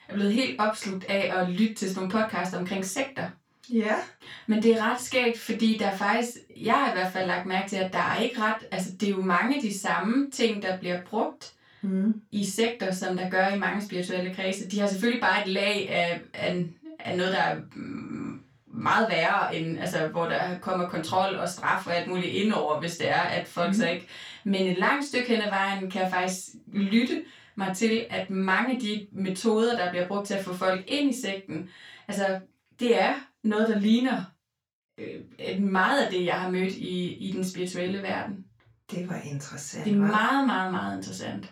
er blevet helt opslugt af at lytte til sådan nogle podcasts omkring sekter. Ja. Yeah. Men det er ret skægt, fordi der er faktisk, jeg har i hvert fald lagt mærke til, at der er ikke ret, altså det er jo mange af de samme ting, der bliver brugt mm. i sektor, som der gør i mange spirituelle kredse. De har selvfølgelig bare et lag af, af, af noget, der er... Mm, meget værre, end, altså, hvor der kommer kontrol og straf og alt muligt indover, hvis det er, at folk så ikke. Men et langt stykke hen ad vejen kan jeg faktisk lytte mig til, at mange af de metoder, der bliver brugt til at få folk ind i sekten, altså, det er noget, der ligner meget af det, jeg har mødt i, i den spirituelle verden. Det var interessant. Det er meget, meget, meget interessant.